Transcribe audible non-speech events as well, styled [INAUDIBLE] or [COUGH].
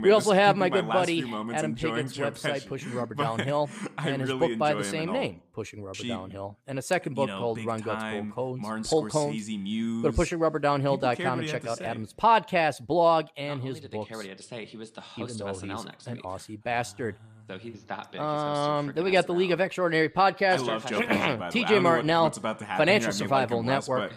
We also have my good buddy Adam Pigott's website, Pushing Rubber Downhill, and his book by the same name, Pushing Rubber Downhill, and a second book called Run Guts, Pull Cones. Pull Cones. Go to pushingrubberdownhill.com and check out Adam's podcast, blog, and his books, even though he's an Aussie bastard. Um, then we got the League of Extraordinary Podcasters, [CLEARS THROAT] TJ Martinell, Financial Survival Network,